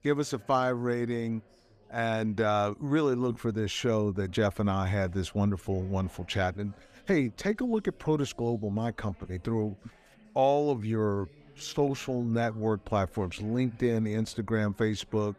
give us a five rating. And uh, really look for this show that Jeff and I had this wonderful, wonderful chat. And, hey, take a look at Protus Global, my company, through all of your social network platforms, LinkedIn, Instagram, Facebook,